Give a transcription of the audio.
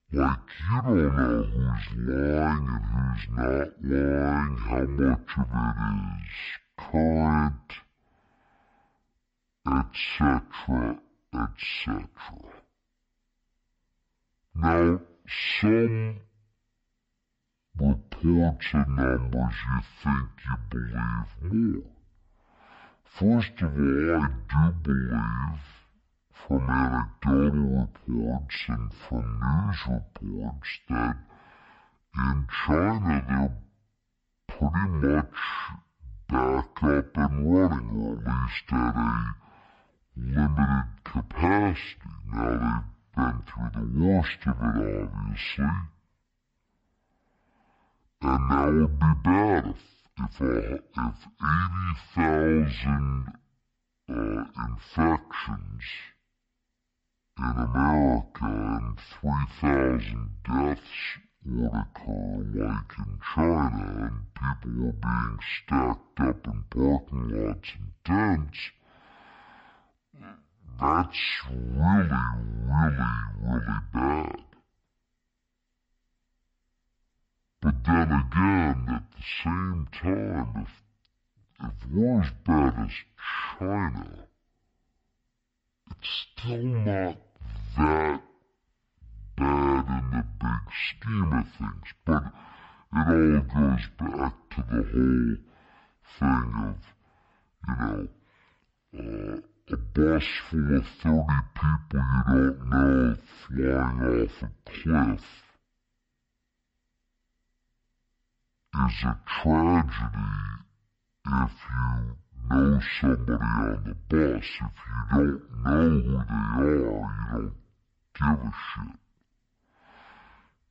Like, you don't know who's lying and who's not lying, how much of it is current, et cetera, et cetera. Now, some reports and numbers you think you believe more. First of all, I do believe from anecdotal reports and from news reports that in China they're pretty much back up and running, or at least at a limited capacity. Now they've been through the worst of it, obviously, and that would be bad if, if, if 80,000 uh, infections. In America, and 3,000 deaths would occur, like in China, and people were being stacked up in parking lots and tents. That's really, really, really bad. But then again, at the same time, if if we're as bad as China, it's still not that bad in the big scheme of things. But it all goes back to the whole thing of you know, uh, a bus full of 30 people you don't know flying off a cliff is a tragedy. If you know somebody on the bus, if you don't know who they are, you don't give a shit.